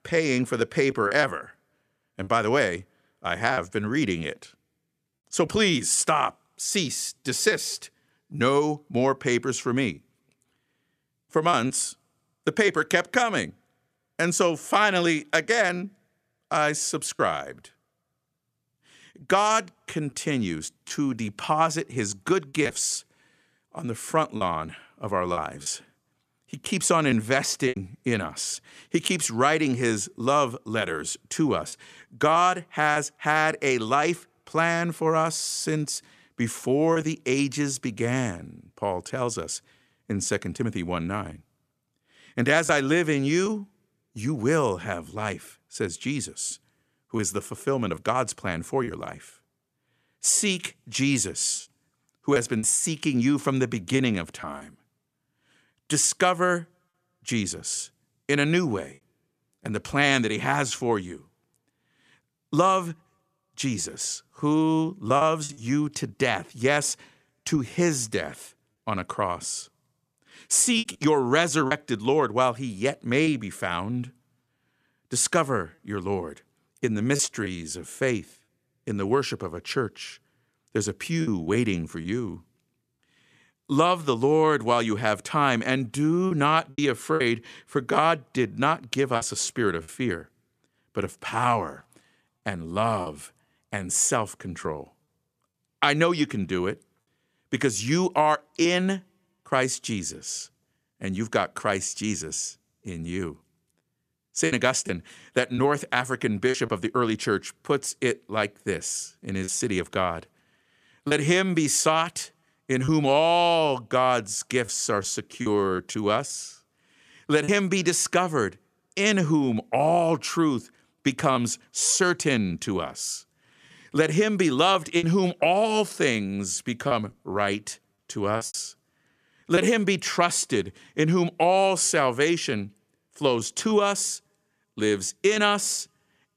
paying for the paper ever. And by the way, I have been reading it. So please stop, cease, desist. No more papers for me. For months, the paper kept coming. And so finally, again, I subscribed. God continues to deposit his good gifts on the front lawn of our lives. He keeps on investing in us. He keeps writing his love letters to us. God has had a life plan for us since before the ages began, Paul tells us in 2 Timothy 1:9. And as I live in you, you will have life, says Jesus, who is the fulfillment of God's plan for your life. Seek Jesus, who has been seeking you from the beginning of time. Discover Jesus in a new way and the plan that he has for you. Love Jesus, who loves you to death yes, to his death on a cross. Seek your resurrected Lord while he yet may be found. Discover your Lord in the mysteries of faith, in the worship of a church. There's a pew waiting for you. Love the Lord while you have time and do not be afraid, for God did not give us a spirit of fear, but of power and love and self control. I know you can do it because you are in Christ Jesus and you've got Christ Jesus in you. St. Augustine, that North African bishop of the early church, puts it like this in his City of God Let him be sought. In whom all God's gifts are secure to us. Let him be discovered, in whom all truth becomes certain to us. Let him be loved, in whom all things become right to us. Let him be trusted, in whom all salvation flows to us, lives in us,